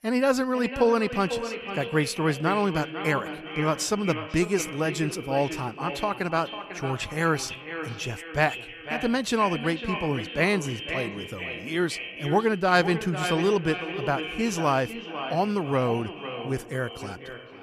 and he doesn't really pull any punches. He's got great stories, not only about Eric, but about some of the biggest legends of all time. I'm talking about George Harrison and Jeff Beck, not to mention all the great people in his bands that he's played with over the years. And we're going to dive into just a little bit about his life on the road with Eric Clapton.